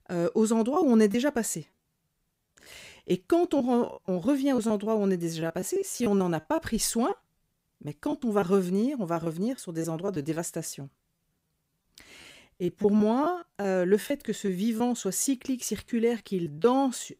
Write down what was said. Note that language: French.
aux endroits où on est déjà passé. Et quand on, on revient aux endroits où on est déjà passé, si on n'en a pas pris soin, mais quand on va revenir, on va revenir sur des endroits de dévastation. Et pour moi, euh, le fait que ce vivant soit cyclique, circulaire, qu'il danse